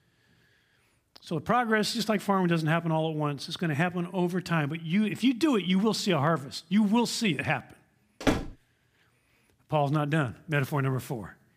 so the progress just like farming doesn't happen all at once it's going to happen over time but you if you do it you will see a harvest you will see it happen paul's not done metaphor number four